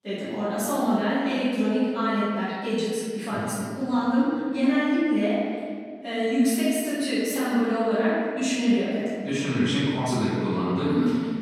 dedim orada. Son model elektronik aletler, gadget ifadesini hı. kullandım. Genellikle e, yüksek statü sembolü olarak düşünülüyor dedim. Düşünülür için considered kullandık. Hı hı.